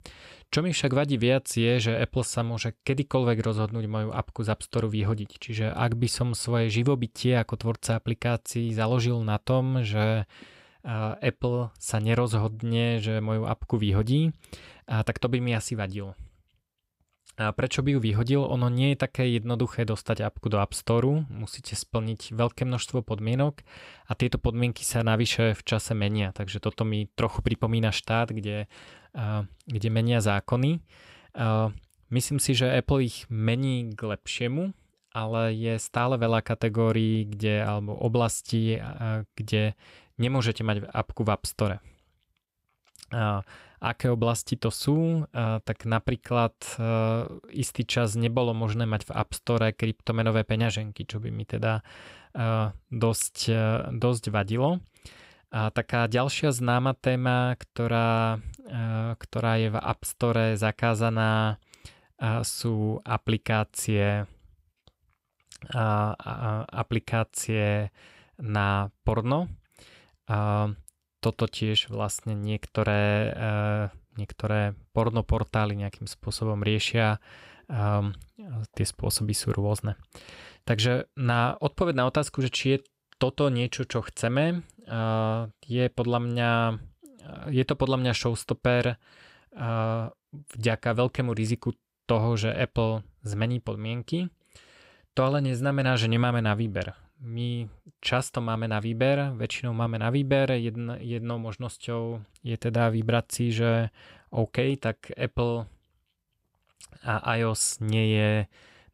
Čo mi však vadí viac je, že Apple sa môže kedykoľvek rozhodnúť moju apku z App Store vyhodiť. Čiže ak by som svoje živobytie ako tvorca aplikácií založil na tom, že Apple sa nerozhodne, že moju apku vyhodí, a tak to by mi asi vadil. prečo by ju vyhodil? Ono nie je také jednoduché dostať apku do App Store, musíte splniť veľké množstvo podmienok a tieto podmienky sa navyše v čase menia, takže toto mi trochu pripomína štát, kde, a, kde menia zákony. A, myslím si, že Apple ich mení k lepšiemu, ale je stále veľa kategórií kde, alebo oblasti, a, kde, Nemôžete mať v appku v App Store. A, aké oblasti to sú? A, tak napríklad a, istý čas nebolo možné mať v App Store kryptomenové peňaženky, čo by mi teda a, dosť, a, dosť vadilo. A, taká ďalšia známa téma, ktorá, a, ktorá je v App Store zakázaná, a sú aplikácie, a, a, aplikácie na porno. A toto tiež vlastne niektoré, niektoré pornoportály nejakým spôsobom riešia. A tie spôsoby sú rôzne. Takže na odpoved na otázku, že či je toto niečo, čo chceme, je podľa mňa, je to podľa mňa showstopper vďaka veľkému riziku toho, že Apple zmení podmienky, to ale neznamená, že nemáme na výber. My často máme na výber, väčšinou máme na výber. Jednou možnosťou je teda vybrať si, že OK, tak Apple a iOS nie je